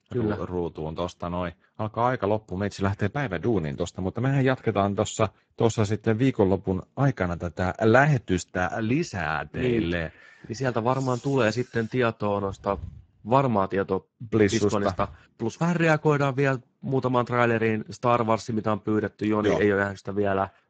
ruutuun tosta noin. Alkaa aika loppu, meitsi lähtee päivä duuniin tosta, mutta mehän jatketaan tuossa tossa sitten viikonlopun aikana tätä lähetystä lisää teille. Niin. Niin sieltä varmaan tulee sitten tietoa noista varmaa tietoa Plus vähän reagoidaan vielä muutamaan traileriin. Star Wars, mitä on pyydetty, Joni Joo. ei ole nähnyt sitä vielä.